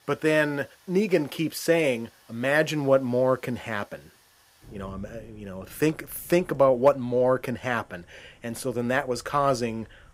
but then Negan keeps saying imagine what more can happen. You know, you know, think think about what more can happen. And so then that was causing